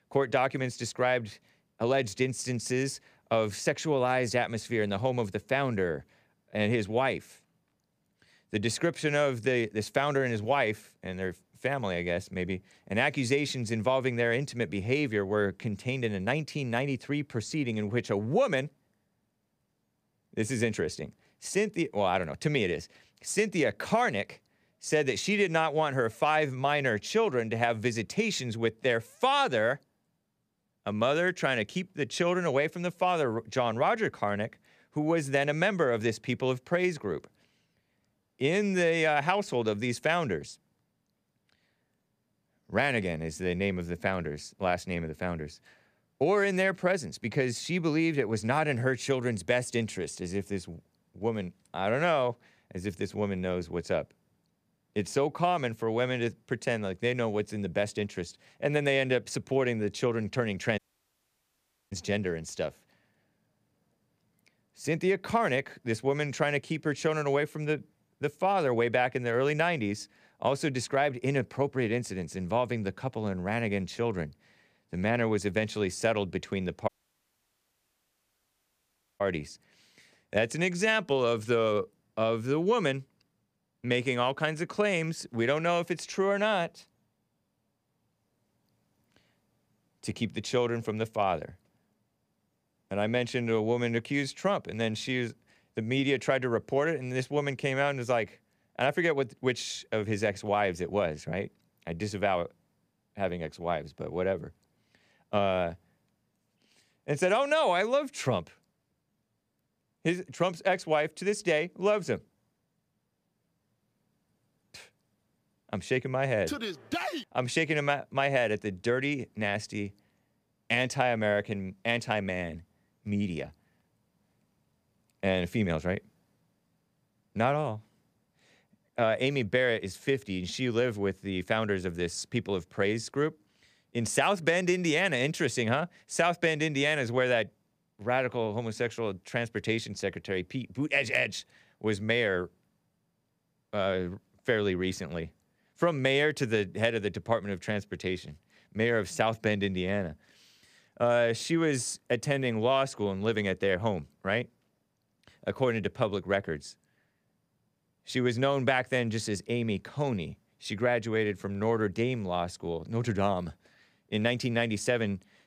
Court documents described alleged instances of sexualized atmosphere in the home of the founder and his wife. The description of the, this founder and his wife and their family, I guess, maybe, and accusations involving their intimate behavior were contained in a 1993 proceeding in which a woman, this is interesting. Cynthia, well, I don't know. To me, it is. Cynthia Karnick said that she did not want her five minor children to have visitations with their father, a mother trying to keep the children away from the father, John Roger Karnick, who was then a member of this People of Praise group, in the uh, household of these founders. Ranigan is the name of the founders, last name of the founders, or in their presence because she believed it was not in her children's best interest, as if this. Woman, I don't know, as if this woman knows what's up. It's so common for women to pretend like they know what's in the best interest, and then they end up supporting the children turning transgender and stuff. Cynthia Karnick, this woman trying to keep her children away from the, the father way back in the early nineties, also described inappropriate incidents involving the couple and Rannigan children. The manner was eventually settled between the parties. That's an example of the of the woman. Making all kinds of claims, we don't know if it's true or not, to keep the children from the father. And I mentioned a woman accused Trump, and then she, was, the media tried to report it, and this woman came out and was like, and I forget what, which of his ex-wives it was, right? I disavow having ex-wives, but whatever. Uh, and said, "Oh no, I love Trump." His Trump's ex-wife to this day loves him. I'm shaking my head. To this day. I'm shaking my head at the dirty, nasty, anti American, anti man media. And females, right? Not all. Uh, Amy Barrett is 50, and she lived with the founders of this People of Praise group in South Bend, Indiana. Interesting, huh? South Bend, Indiana is where that radical homosexual transportation secretary, Pete Boot Edge Edge, was mayor uh, fairly recently. From mayor to the head of the Department of Transportation, mayor of South Bend, Indiana. Uh, she was attending law school and living at their home, right? According to public records. She was known back then just as Amy Coney. She graduated from Notre Dame Law School, Notre Dame, in 1997,